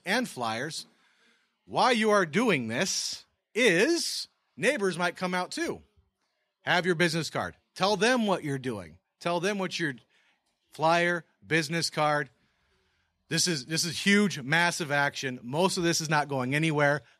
and flyers. Why you are doing this is neighbors might come out too. Have your business card. Tell them what you're doing. Tell them what your flyer, business card. This is this is huge massive action. Most of this is not going anywhere,